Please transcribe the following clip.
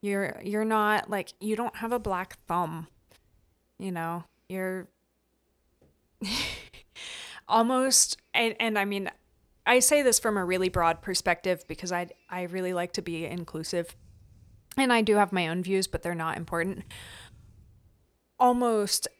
You're you're not like you don't have a black thumb. You know. You're almost and and I mean I say this from a really broad perspective because I I really like to be inclusive. And I do have my own views, but they're not important. Almost